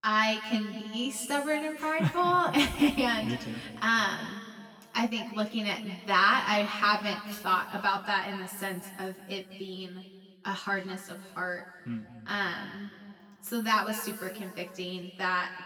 I can be stubborn and prideful and me too. Um I think looking at that I haven't thought about that in the sense of it being a hardness of heart. Mm. Um so that was super convicting that